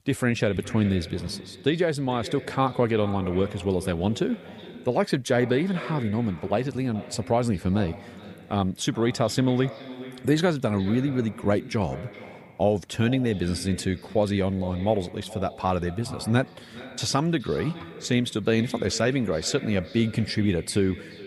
differentiator between these businesses. DJs and Maya still can't quite get online to work as well as they want to. The likes of JB, even Harvey Norman, belatedly and surprisingly for me, um, Super Retail similarly, these guys have done a really, really great job of turning their businesses into quasi-online models, at least for that part of their business. And that, to some degree, seems to be in fact their saving grace. Certainly, a big contributor to